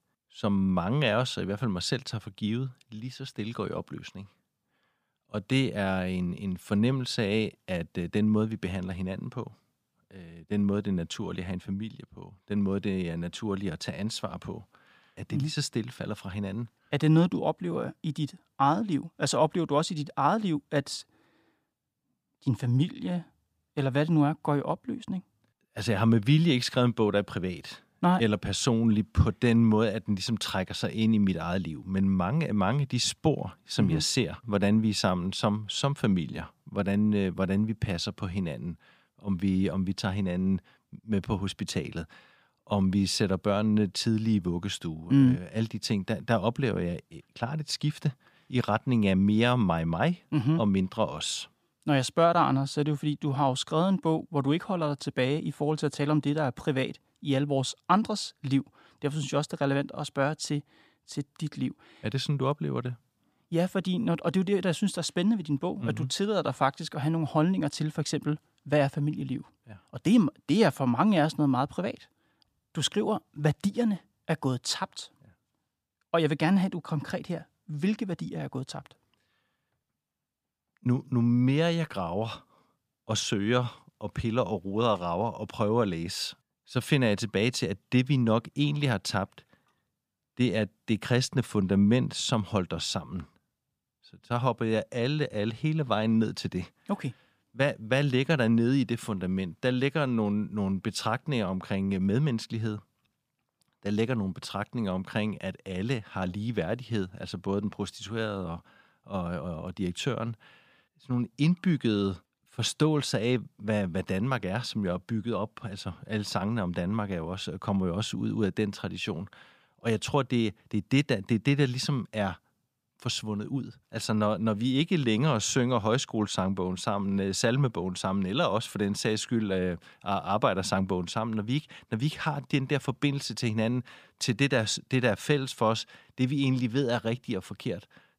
som mange af os, og i hvert fald mig selv, tager for givet, lige så stille går i opløsning. Og det er en fornemmelse af, at den måde, vi behandler hinanden på, den måde, det er naturligt at have en familie på, den måde, det er naturligt at tage ansvar på, at det mm. lige så stille falder fra hinanden. Er det noget, du oplever i dit eget liv? Altså, oplever du også i dit eget liv, at din familie, eller hvad det nu er, går i opløsning? Altså, jeg har med vilje ikke skrevet en bog, der er privat Nej. eller personligt på den måde, at den ligesom trækker sig ind i mit eget liv. Men mange, mange af de spor, som mm-hmm. jeg ser, hvordan vi er sammen som, som familie, hvordan, hvordan vi passer på hinanden, om vi om vi tager hinanden med på hospitalet, om vi sætter børnene tidlige vuggestue, mm. øh, alle de ting, der, der oplever jeg klart et skifte i retning af mere mig, mig mm-hmm. og mindre os. Når jeg spørger dig, Anders, så er det jo fordi, du har jo skrevet en bog, hvor du ikke holder dig tilbage i forhold til at tale om det, der er privat i alle vores andres liv. Derfor synes jeg også, det er relevant at spørge til til dit liv. Er det sådan, du oplever det? Ja, fordi. Når, og det er jo det, jeg synes, der er spændende ved din bog, mm-hmm. at du tillader dig faktisk at have nogle holdninger til, for eksempel. Hvad er familieliv? Ja. Og det er for mange af os noget meget privat. Du skriver, værdierne er gået tabt. Ja. Og jeg vil gerne have, at du konkret her. Hvilke værdier er gået tabt? Nu nu mere jeg graver og søger og piller og ruder og rager og prøver at læse, så finder jeg tilbage til, at det vi nok egentlig har tabt, det er det kristne fundament, som holdt os sammen. Så så hopper jeg alle, alle hele vejen ned til det. Okay. Hvad, hvad ligger der nede i det fundament? Der ligger nogle, nogle betragtninger omkring medmenneskelighed. Der ligger nogle betragtninger omkring, at alle har lige værdighed. Altså både den prostituerede og, og, og, og direktøren. Så nogle indbyggede forståelser af, hvad, hvad Danmark er, som jeg har bygget op. Altså alle sangene om Danmark er jo også kommer jo også ud, ud af den tradition. Og jeg tror, det, det, er, det, der, det er det, der ligesom er forsvundet ud. Altså, når, når, vi ikke længere synger højskolesangbogen sammen, salmebogen sammen, eller også for den sags skyld øh, arbejder sangbogen sammen, når vi, ikke, når vi ikke har den der forbindelse til hinanden, til det der, det, der er fælles for os, det vi egentlig ved er rigtigt og forkert,